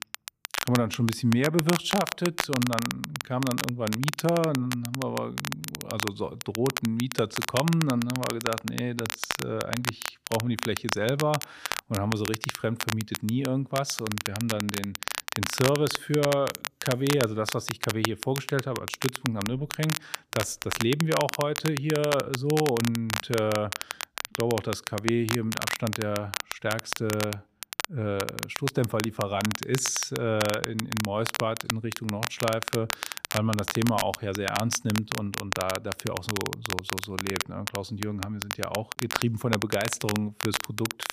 haben wir dann schon ein bisschen mehr bewirtschaftet und dann kam dann irgendwann Mieter und dann haben wir aber, also so, drohten Mieter zu kommen dann haben wir aber gesagt nee das äh, eigentlich brauchen wir die Fläche selber und dann haben wir so richtig fremd vermietet nie irgendwas und wir haben dann den den Service für KW also das was ich KW hier vorgestellt habe als Stützpunkt am Nürburgring das das leben wir auch heute hier so und äh, ich glaube auch dass KW hier mit Abstand der stärkste Stoßdämpferlieferant ist in Meusbad in Richtung Nordschleife, weil man das Thema auch ja sehr ernst nimmt und und da dafür auch so so so so lebt. Klaus und Jürgen haben wir sind ja auch getrieben von der Begeisterung für das Produkt,